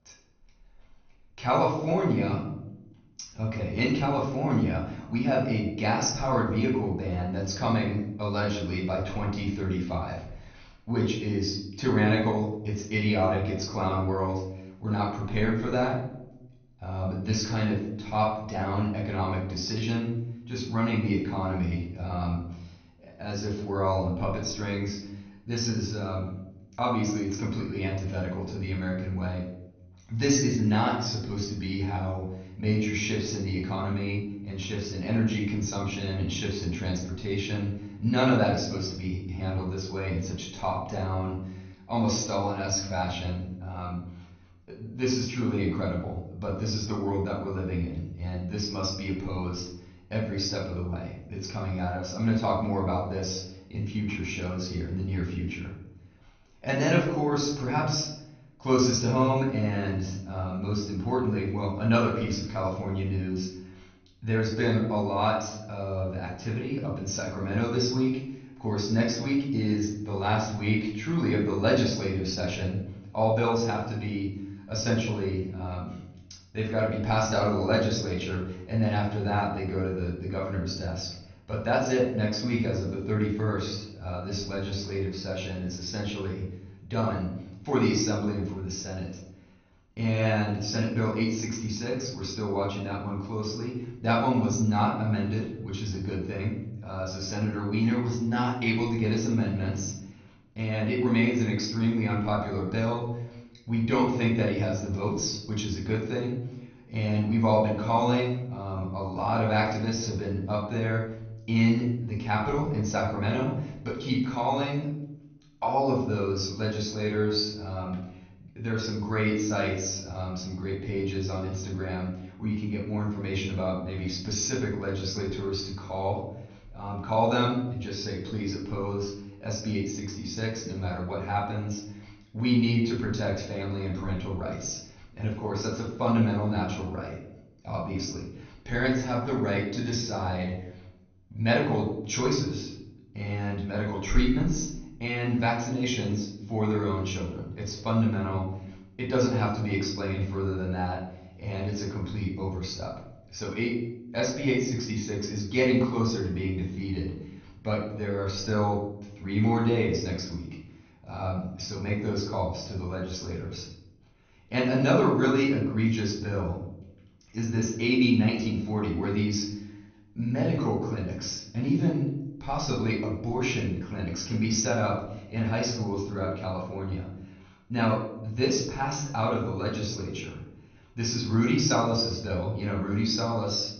California okay in california we have a gas-powered vehicle ban that's coming allegedly by 2035 which is tyrannical it's idiotic it's clown world we're not prepared for that um, this kind of top-down economic decision just running the economy um, as if we're all on puppet strings this is um, obviously it's completely antithetical to the american way this is not supposed to be how major shifts in the economy and shifts in energy consumption and shifts in transportation. None of that is supposed to be handled this way in such a top down, almost Stalin esque fashion. Um, this is truly incredible. But this is the world that we're living in, and this must be opposed every step of the way. It's coming at us. I'm going to talk more about this in future shows here in the near future. And then, of course, perhaps closest to home and um, most importantly well another piece of california news there's been a lot of activity up in sacramento this week of course next week is the last week truly of the legislative session all bills have to be essentially um, they've got to be passed out of the legislature and then after that they go to the, the governor's desk but that's it next week as of the 31st uh, this legislative session is essentially done for the assembly and for the Senate. And Senate Bill 866, we're still watching that one closely. That one was not amended, which is a good thing. Uh, so Senator Weiner was not able to get his amendments, and it remains an extremely unpopular bill. We don't think that he has the votes, which is a good thing. And we've all been calling. Um, a lot of activists have been up there in the Capitol in Sacramento, but keep calling. All of those legislators. Um, there are some great sites, um, some great pages on Instagram where you can get more information about maybe specific legislators to call. Um, call them and just say, please oppose SB 866 no matter what happens. We need to protect family and parental rights. And of course, that's a fundamental natural right, obviously. Parents have the right to decide medical choices and medical treatments. And vaccinations for their own children. It's fundamental. It doesn't have to be explained further than that. And it's a complete overstep. So eight, SB 866 is getting closer to being defeated, but there are still three more days next week. Um, so make those calls to the legislators. And another really egregious bill is this AB 1940, where these medical clinics and even Possibly abortion clinics can be set up in high schools throughout California. Now, this passed out of the legislature. This is Rudy Salas's bill. You know, Rudy Salas